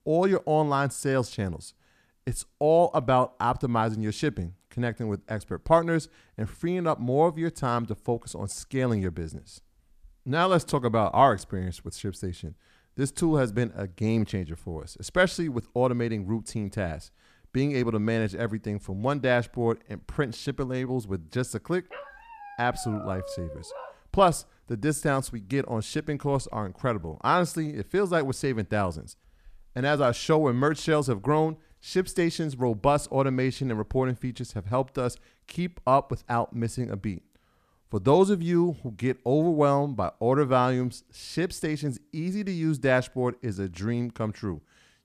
all your online sales channels. It's all about optimizing your shipping, connecting with expert partners, and freeing up more of your time to focus on scaling your business. Now let's talk about our experience with ShipStation. This tool has been a game changer for us, especially with automating routine tasks. Being able to manage everything from one dashboard and print shipping labels with just a click, absolute lifesavers. Plus, the discounts we get on shipping costs are incredible. Honestly, it feels like we're saving thousands. And as our show and merch sales have grown, ShipStation's robust automation and reporting features have helped us keep up without missing a beat. For those of you who get overwhelmed by order volumes, ShipStation's easy to use dashboard is a dream come true.